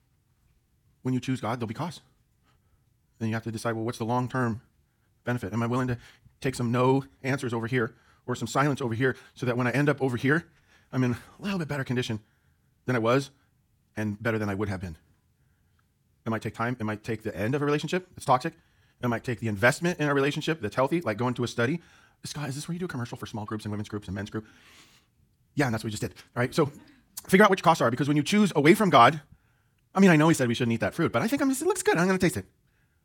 When you choose God, there'll be costs. And you have to decide well, what's the long term benefit? Am I willing to take some no answers over here or some silence over here so that when I end up over here, I'm in a little bit better condition than I was and better than I would have been? It might take time, it might take the end of a relationship. It's toxic. It might take the investment in a relationship that's healthy, like going to a study. Scott, is this where you do a commercial for small groups and women's groups and men's group? Yeah, and that's what we just did. All right. So figure out what your costs are because when you choose away from God, I mean, I know he said we shouldn't eat that fruit, but I think I'm just, it looks good. I'm gonna taste it.